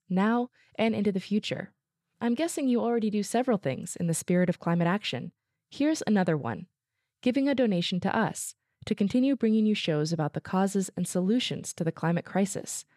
now and into the future i'm guessing you already do several things in the spirit of climate action here's another one giving a donation to us to continue bringing you shows about the causes and solutions to the climate crisis